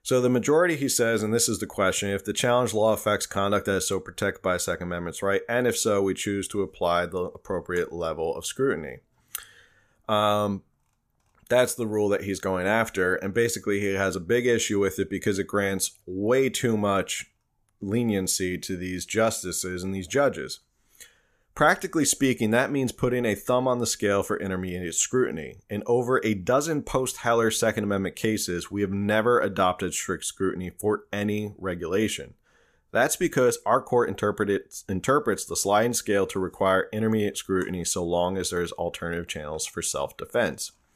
So the majority, he says, and this is the question: if the challenge law affects conduct that is so protected by Second Amendment's right, and if so, we choose to apply the appropriate level of scrutiny. Um, that's the rule that he's going after, and basically, he has a big issue with it because it grants way too much leniency to these justices and these judges. Practically speaking, that means putting a thumb on the scale for intermediate scrutiny. In over a dozen post Heller Second Amendment cases, we have never adopted strict scrutiny for any regulation. That's because our court interprets, interprets the sliding scale to require intermediate scrutiny so long as there is alternative channels for self defense.